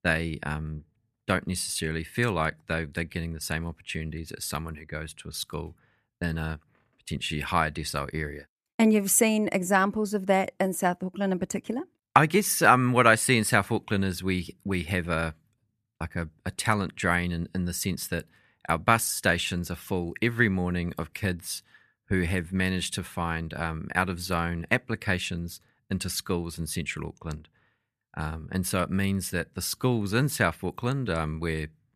they um, don't necessarily feel like they're, they're getting the same opportunities as someone who goes to a school in a. Potentially higher decile area, and you've seen examples of that in South Auckland in particular. I guess um, what I see in South Auckland is we we have a like a, a talent drain in, in the sense that our bus stations are full every morning of kids who have managed to find um, out of zone applications into schools in Central Auckland, um, and so it means that the schools in South Auckland, um, where